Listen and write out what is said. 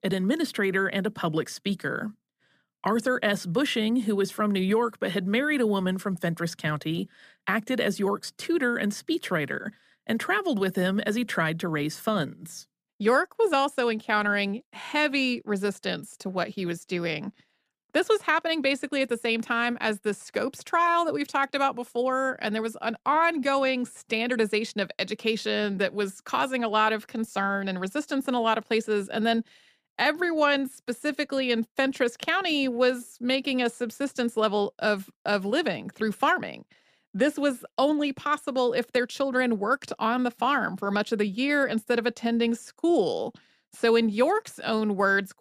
an administrator, and a public speaker. Arthur S. Bushing, who was from New York but had married a woman from Fentress County, acted as York's tutor and speechwriter and traveled with him as he tried to raise funds york was also encountering heavy resistance to what he was doing this was happening basically at the same time as the scopes trial that we've talked about before and there was an ongoing standardization of education that was causing a lot of concern and resistance in a lot of places and then everyone specifically in fentress county was making a subsistence level of of living through farming this was only possible if their children worked on the farm for much of the year instead of attending school so in york's own words